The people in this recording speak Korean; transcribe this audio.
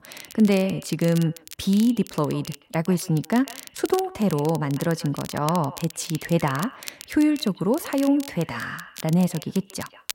근데 지금 be deployed 라고 했으니까 수동태로 만들어진 거죠. 배치되다, 효율적으로 사용되다 라는 해석이겠죠.